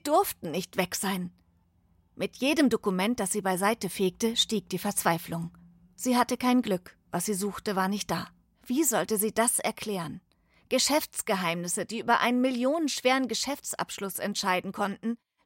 durften nicht weg sein! Mit jedem Dokument, das sie beiseite fegte, stieg die Verzweiflung. Sie hatte kein Glück. Was sie suchte, war nicht da. Wie sollte sie das erklären? Geschäftsgeheimnisse, die über einen millionenschweren Geschäftsabschluss entscheiden konnten,